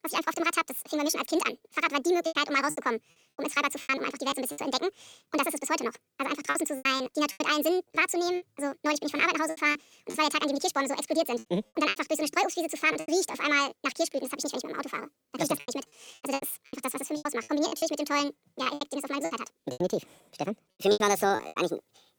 Was ich einfach auf dem Rad habe, das fing bei mir schon als Kind an. Fahrrad war die Möglichkeit, um mal rauszukommen, um ins Freibad zu fahren, um einfach die Welt so ein bisschen zu entdecken. Und das ist es bis heute noch. Also einfach draußen zu sein, die Natur mit allen Sinnen wahrzunehmen. Also neulich bin ich von der Arbeit nach Hause gefahren. Und das war der Tag, an dem die Kirschbäume so explodiert sind. Mhm. Und dann einfach durch so eine Streuobstwiese zu fahren und es riecht auf einmal nach Kirschblüten. Das habe ich nicht, wenn ich mit dem Auto fahre. Da kriege ich das, das gar nicht mit. Also, das ist einfach das, was es für mich ausmacht. Kombiniert natürlich mit dem tollen ja, Effekt, den es auf meine Gesundheit hat. Definitiv. Stefan? Für mich war das so: eigentlich,